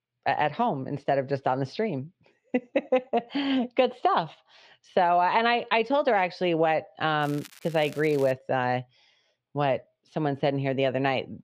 at home instead of just on the stream. Good stuff. So and I I told her actually what um because I agree with uh what someone said in here the other night.